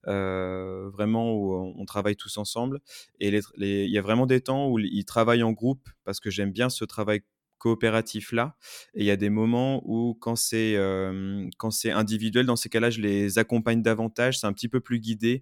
euh, vraiment où on travaille tous ensemble. Et les, les, il y a vraiment des temps où ils travaillent en groupe parce que j'aime bien ce travail. Coopératif là. Et il y a des moments où, quand c'est, euh, quand c'est individuel, dans ces cas-là, je les accompagne davantage, c'est un petit peu plus guidé euh,